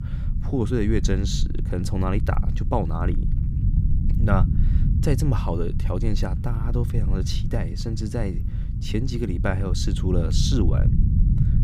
，破碎的越真实，可能从哪里打就爆哪里。那在这么好的条件下，大家都非常的期待，甚至在前几个礼拜还有试出了试玩